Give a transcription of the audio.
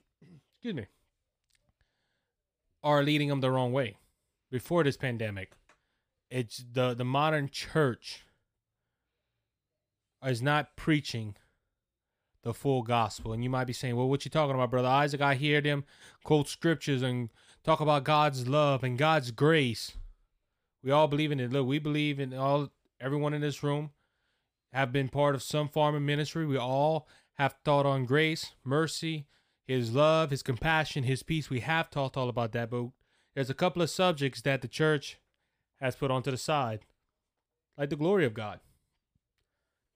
excuse me, are leading them the wrong way before this pandemic. It's the, the modern church is not preaching the full gospel. And you might be saying, Well, what you talking about, Brother Isaac? I hear them quote scriptures and talk about God's love and God's grace. We all believe in it. Look, we believe in all everyone in this room have been part of some form of ministry. We all have thought on grace, mercy, his love, his compassion, his peace. We have talked all about that, but there's a couple of subjects that the church has put onto the side, like the glory of God,